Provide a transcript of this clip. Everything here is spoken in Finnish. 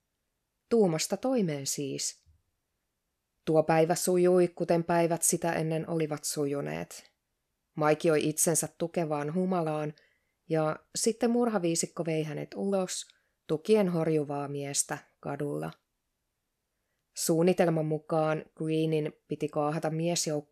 Tuumasta toimeen siis. Tuo päivä sujui, kuten päivät sitä ennen olivat sujuneet. Mike joi itsensä tukevaan humalaan ja sitten murhaviisikko vei hänet ulos, tukien horjuvaa miestä, kadulla. Suunnitelman mukaan Greenin piti kaahata